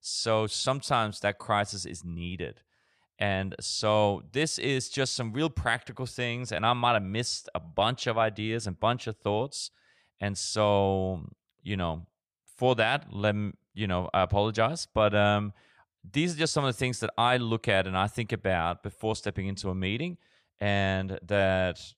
So sometimes that crisis is needed. And so this is just some real practical things. And I might have missed a bunch of ideas and bunch of thoughts. And so you know, for that let. me... You know, I apologize, but um, these are just some of the things that I look at and I think about before stepping into a meeting. And that